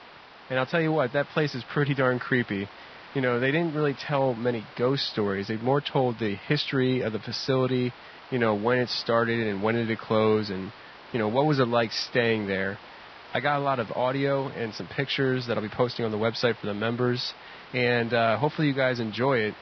And I'll tell you what, that place is pretty darn creepy. You know, they didn't really tell many ghost stories, they more told the history of the facility, you know, when it started and when did it close, and, you know, what was it like staying there. I got a lot of audio and some pictures that I'll be posting on the website for the members, and uh, hopefully, you guys enjoy it.